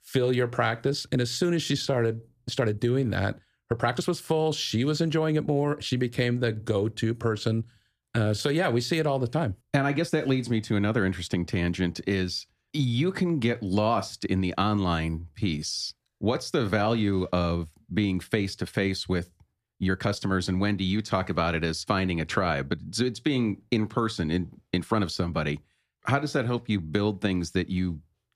fill your practice and as soon as she started started doing that her practice was full she was enjoying it more she became the go-to person uh, so yeah we see it all the time and i guess that leads me to another interesting tangent is you can get lost in the online piece what's the value of being face to face with your customers and when do you talk about it as finding a tribe but it's being in person in in front of somebody how does that help you build things that you